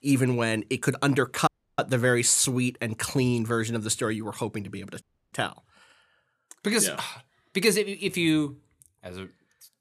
even when it could undercut the very sweet and clean version of the story you were hoping to be able to tell because yeah. because if you, if you as a